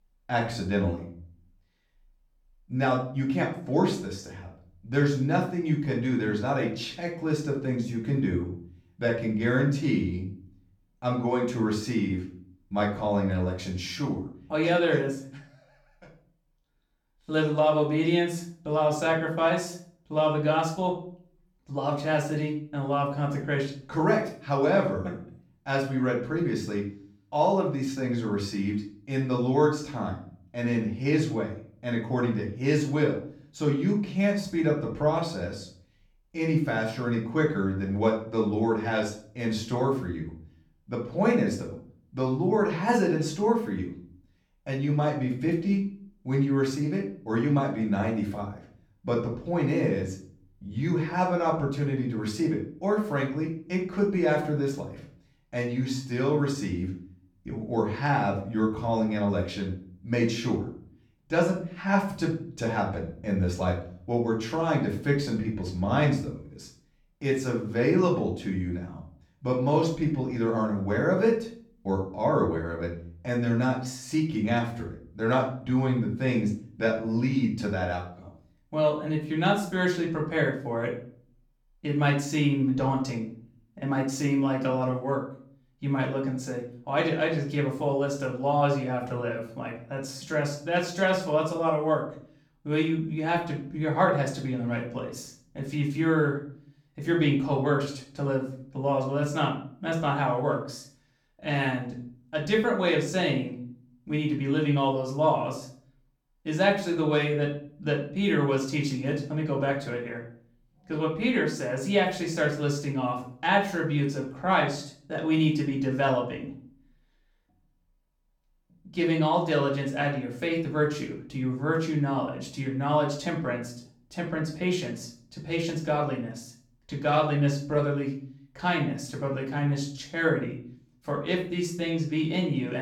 Accidentally. Now you can't force this to happen. There's nothing you can do. There's not a checklist of things you can do that can guarantee I'm going to receive my calling and election. Sure. Oh yeah, and, there and... is live the law of obedience, the law of sacrifice, the law of the gospel, the law of chastity, and the law of consecration. Correct. However, as we read previously, all of these things are received in the lord's time and in his way and according to his will so you can't speed up the process any faster or any quicker than what the lord has in store for you the point is though the lord has it in store for you and you might be 50 when you receive it or you might be 95 but the point is you have an opportunity to receive it or frankly it could be after this life and you still receive or have your calling and election made sure. Doesn't have to, to happen in this life. What we're trying to fix in people's minds, though, is it's available to you now, but most people either aren't aware of it or are aware of it, and they're not seeking after it. They're not doing the things that lead to that outcome. Well, and if you're not spiritually prepared for it, it might seem daunting, it might seem like a lot of work. You might look and say, "Oh, I just give a full list of laws you have to live. Like that's stress. That's stressful. That's a lot of work. Well, you, you have to. Your heart has to be in the right place. If if you're if you're being coerced to live the laws, well, that's not that's not how it works. And a different way of saying we need to be living all those laws is actually the way that that Peter was teaching it. Let me go back to it here. Because what Peter says, he actually starts listing off attributes of Christ that we need to be developing. Giving all diligence, add to your faith virtue, to your virtue knowledge, to your knowledge temperance, temperance patience, to patience godliness, to godliness brotherly kindness, to brotherly kindness charity. For if these things be in you